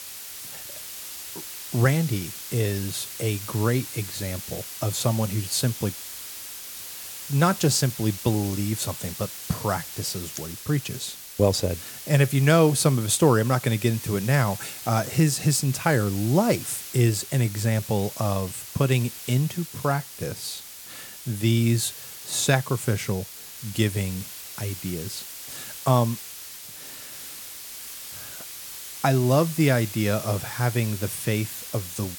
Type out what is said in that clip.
Randy is a great example of someone who simply not just simply believes something, but practices what he preaches. Well said. And if you know some of his story, I'm not going to get into it now. Uh, his his entire life is an example of putting into practice these sacrificial giving ideas. Um, I love the idea of having the faith of the